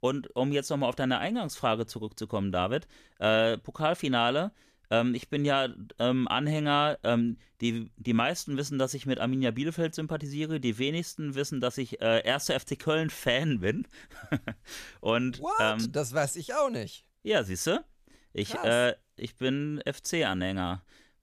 und um jetzt noch mal auf deine Eingangsfrage zurückzukommen David äh, Pokalfinale ähm, ich bin ja ähm, Anhänger ähm, die die meisten wissen dass ich mit Arminia Bielefeld sympathisiere die wenigsten wissen dass ich äh, erste FC Köln Fan bin und What? Ähm, das weiß ich auch nicht ja siehst du ich äh, ich bin FC Anhänger